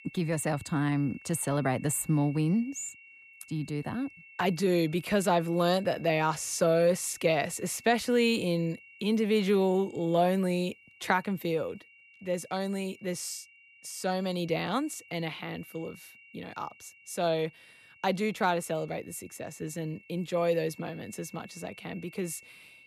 give yourself time to celebrate the small wins do you do that i do because i've learned that they are so scarce especially in individual lonely track and field there's only there's so many downs and a handful of you know ups so i do try to celebrate the successes and enjoy those moments as much as i can because